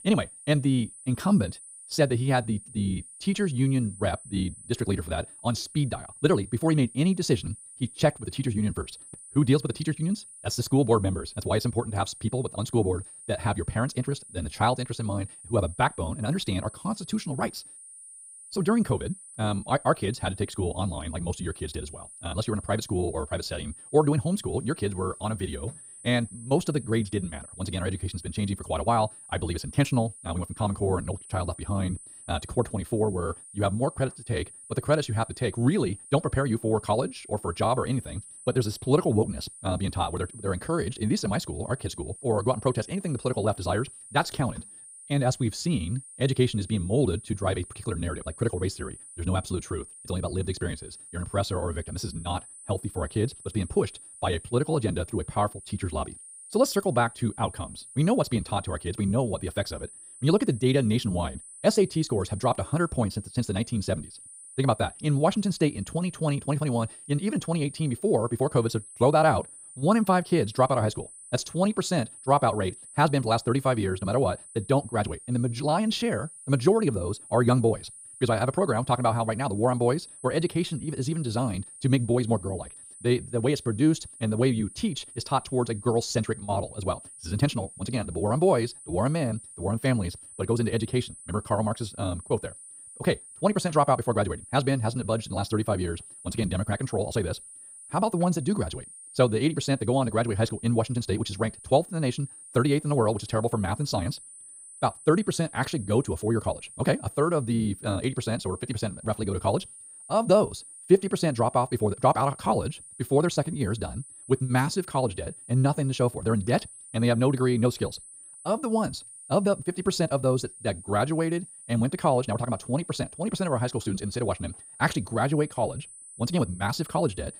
anyway and the incumbent said that he had the the teachers union rep the district leader for that on speed dial literally before he made any decision he checked with the teachers union first who deals with the teachers unions that's the school board members that's why it's important to have people with on school board that have your parents interest then the child's interest in mind who have a backbone and understand our constitutional rights so during covid um, our, our kids had to take school online, like most of your kids did as well. Uh, unless you were in a private school or a private setting or doing homeschool, your kids were on a video and most of the grades didn't matter. Once again, our education has been changing for quite a while. I believe it's intentional. Uh, we went from Common Core and No Child Left Behind uh, to Core 24, where you have more credits to take, but the credits you have to take really. Don't prepare you for college or for a job or anything, but there's this political wokeness uh, being taught where they're they're encouraged in least in my school, our kids' school, or go out and protest anything the political left desires. That's counted, and as we've seen, education is being molded to drive a particular narrative, like critical race theory. There's no absolute truth; it's only about lived experiences. You're an oppressor or a victim. This is not. Healthy for our kids, but it's being pushed by a political agenda through a powerful teachers' lobby. So let's circle back to outcomes. We know what's being taught to our kids. We know what the effects of it. When you look at the data nationwide, SAT scores have dropped hundred points since the, since the 1970s. Think about that. In Washington State, in 2020, 2021, and even in 2018 before before COVID. So throw that out. One in five kids drop out of high school. That's 20% dropout rate has been for the last 35 years, no matter what, that don't graduate. And the lion's share, the majority of those are young boys. Because I have a program talking about how right now the war on boys, where education even is even designed to make boys more girl-like. They, the way it's produced... And the way you teach is taught towards a girl centric model as well. This is intentional. Once again, the war on boys, the war on men, the war on families, but it goes into education. Remember Karl Marx's um, quote there. Okay, 20% dropout before graduating. Has been, hasn't it budged in the last 35 years? Once again, Democrat control. I'll say this. How about the ones that do graduate? So the eighty percent that go on to graduate high school in Washington State, which is ranked twelfth in the nation, thirty eighth in the world, which is terrible for math and science. About thirty percent actually go to a four year college. Okay, a third of the eighty percent, or fifty percent, roughly, go to college. Of those fifty percent, drop off before the, drop out of college before their second year is done, with massive college debt. And nothing to show for. They're in debt and they have no degree, no skills. Of the ones, of the 50% of those that, that graduated and went to college, now we're talking about 20%, 20% of our high school students in the state of Washington actually graduate college, once again with massive college debt.